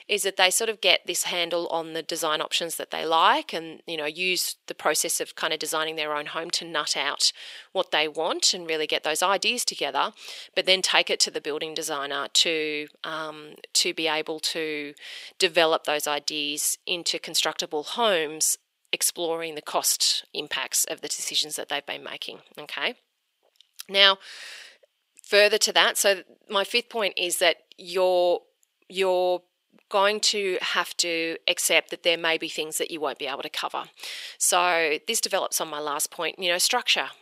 is that they sort of get this handle on the design options that they like, and you know, use the process of kind of designing their own home to nut out what they want and really get those ideas together. But then take it to the building designer to um, to be able to develop those ideas into constructable homes exploring the cost impacts of the decisions that they've been making okay now further to that so my fifth point is that you're you're going to have to accept that there may be things that you won't be able to cover so this develops on my last point you know structure